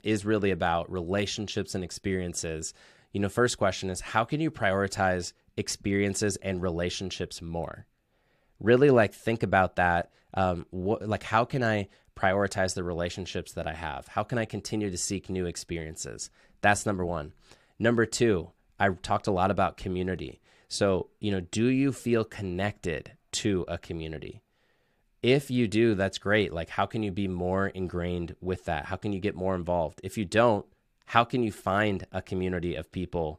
is really about relationships and experiences you know first question is how can you prioritize experiences and relationships more really like think about that um, what, like how can i prioritize the relationships that i have how can i continue to seek new experiences that's number one number two i talked a lot about community so you know do you feel connected to a community if you do, that's great. Like, how can you be more ingrained with that? How can you get more involved? If you don't, how can you find a community of people